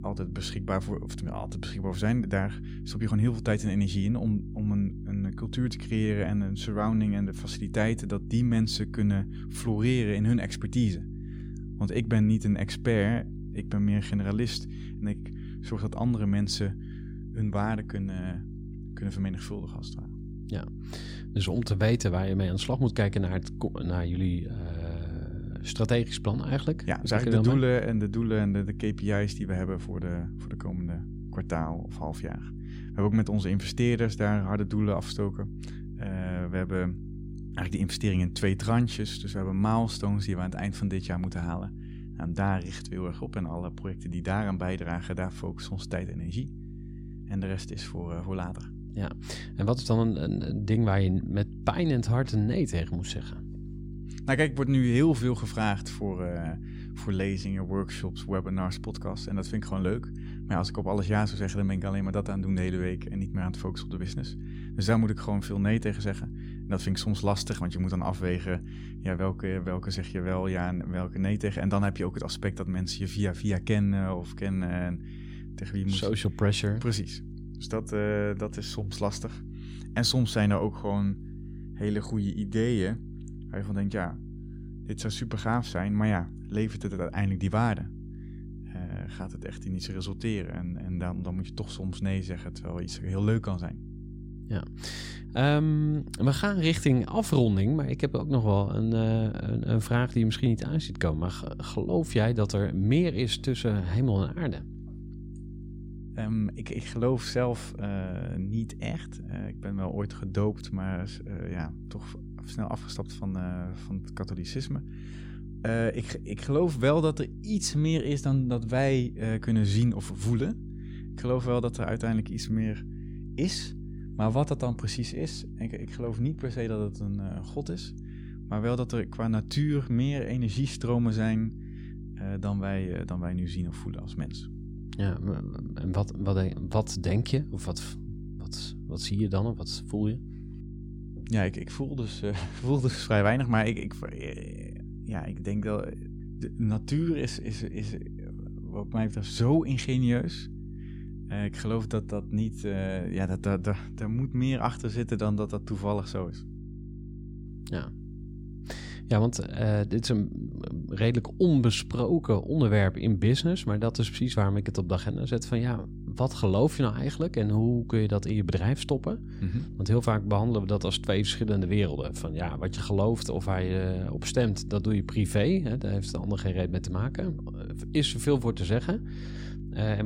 altijd beschikbaar voor, of altijd beschikbaar voor zijn. Daar stop je gewoon heel veel tijd en energie in om, om een, een cultuur te creëren en een surrounding en de faciliteiten dat die mensen kunnen floreren in hun expertise. Want ik ben niet een expert, ik ben meer een generalist. En ik zorg dat andere mensen hun waarde kunnen, kunnen vermenigvuldigen, als het ware. Ja, dus om te weten waar je mee aan de slag moet kijken naar, het, naar jullie uh, strategisch plan eigenlijk. Ja, dus eigenlijk de doelen, en de doelen en de, de KPIs die we hebben voor de, voor de komende kwartaal of halfjaar. We hebben ook met onze investeerders daar harde doelen afgestoken. Uh, we hebben eigenlijk die investering in twee tranches. Dus we hebben milestones die we aan het eind van dit jaar moeten halen. En daar richten we heel erg op. En alle projecten die daaraan bijdragen, daar focussen ons tijd en energie. En de rest is voor, uh, voor later. Ja, en wat is dan een, een, een ding waar je met pijn in het hart een nee tegen moet zeggen? Nou kijk, er wordt nu heel veel gevraagd voor, uh, voor lezingen, workshops, webinars, podcasts. En dat vind ik gewoon leuk. Maar ja, als ik op alles ja zou zeggen, dan ben ik alleen maar dat aan het doen de hele week. En niet meer aan het focussen op de business. Dus daar moet ik gewoon veel nee tegen zeggen. En dat vind ik soms lastig, want je moet dan afwegen ja, welke, welke zeg je wel ja en welke nee tegen. En dan heb je ook het aspect dat mensen je via via kennen of kennen en, tegen wie je moet... Social pressure. Precies. Dus dat, uh, dat is soms lastig. En soms zijn er ook gewoon hele goede ideeën. Waar je van denkt: ja, dit zou super gaaf zijn, maar ja, levert het uiteindelijk die waarde? Uh, gaat het echt in iets resulteren? En, en dan, dan moet je toch soms nee zeggen, terwijl iets heel leuk kan zijn. Ja, um, we gaan richting afronding. Maar ik heb ook nog wel een, uh, een, een vraag die je misschien niet aan ziet komen. G- geloof jij dat er meer is tussen hemel en aarde? Um, ik, ik geloof zelf uh, niet echt. Uh, ik ben wel ooit gedoopt, maar uh, ja, toch v- snel afgestapt van, uh, van het katholicisme. Uh, ik, ik geloof wel dat er iets meer is dan dat wij uh, kunnen zien of voelen. Ik geloof wel dat er uiteindelijk iets meer is. Maar wat dat dan precies is, ik, ik geloof niet per se dat het een, uh, een god is. Maar wel dat er qua natuur meer energiestromen zijn uh, dan, wij, uh, dan wij nu zien of voelen als mens. Ja, en wat, wat, wat denk je, of wat, wat, wat zie je dan, of wat voel je? Ja, ik, ik voel, dus, uh, voel dus vrij weinig, maar ik, ik, ja, ik denk dat de natuur is, wat is, is, mij betreft, zo ingenieus. Uh, ik geloof dat dat niet, uh, ja, dat, dat, dat, daar moet meer achter zitten dan dat dat toevallig zo is. Ja. Ja, want uh, dit is een redelijk onbesproken onderwerp in business. Maar dat is precies waarom ik het op de agenda zet. Van ja, wat geloof je nou eigenlijk en hoe kun je dat in je bedrijf stoppen? Mm-hmm. Want heel vaak behandelen we dat als twee verschillende werelden. Van ja, wat je gelooft of waar je uh, op stemt, dat doe je privé. Hè, daar heeft de ander geen reden mee te maken. Is er is veel voor te zeggen. Uh,